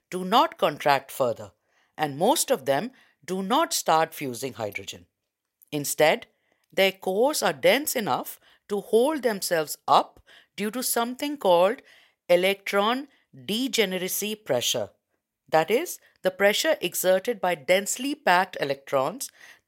do not contract further and most of them do not start fusing hydrogen. Instead, their cores are dense enough to hold themselves up due to something called electron degeneracy pressure, that is, the pressure exerted by densely packed electrons